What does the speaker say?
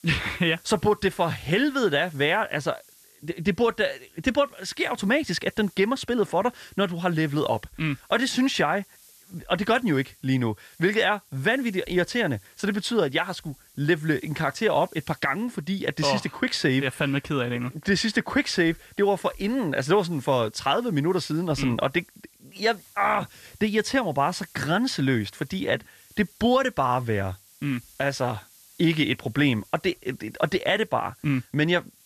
mm. ja. så burde det for helvede da være, altså det, det, burde, det burde ske automatisk, at den gemmer spillet for dig, når du har levelet op. Mm. Og det synes jeg, og det gør den jo ikke lige nu, hvilket er vanvittigt irriterende. Så det betyder, at jeg har skulle levele en karakter op et par gange, fordi at det oh, sidste quicksave... Jeg er fandme ked af det nu. Det sidste quicksave, det var for inden, altså det var sådan for 30 minutter siden, og, sådan, mm. og det, jeg, arh, det irriterer mig bare så grænseløst, fordi at det burde bare være... Mm. Altså ikke et problem. Og det, det og det er det bare. Mm. Men jeg,